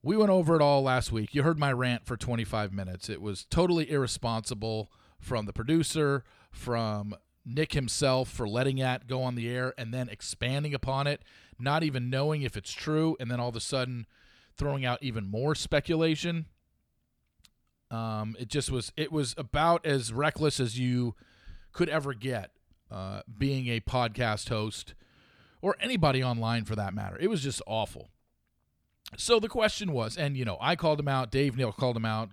We went over it all last week. You heard my rant for 25 minutes. It was totally irresponsible from the producer, from Nick himself for letting that go on the air and then expanding upon it, not even knowing if it's true, and then all of a sudden throwing out even more speculation. Um, it just was. It was about as reckless as you could ever get. Uh, being a podcast host or anybody online for that matter. It was just awful. So the question was, and you know, I called him out. Dave Neal called him out.